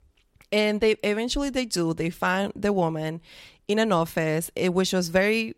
And they eventually they do. They find the woman in an office, which was very